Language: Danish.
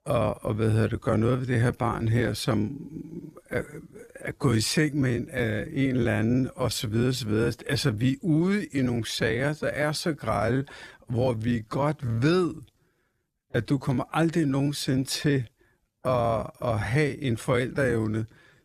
og, ved hvad har det, gøre noget ved det her barn her, som er, er gået i seng med en, en eller anden, og så videre, så videre. Altså, vi er ude i nogle sager, der er så grejle, hvor vi godt ved, at du kommer aldrig nogensinde til at, at, have en forældreevne